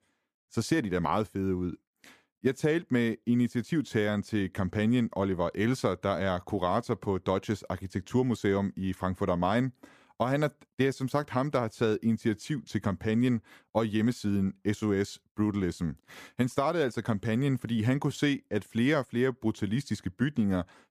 så ser de da meget fede ud. Jeg talte med initiativtageren til kampagnen Oliver Elser, der er kurator på Deutsches Arkitekturmuseum i Frankfurt am Main, og han er, det er som sagt ham, der har taget initiativ til kampagnen og hjemmesiden SOS Brutalism. Han startede altså kampagnen, fordi han kunne se, at flere og flere brutalistiske bygninger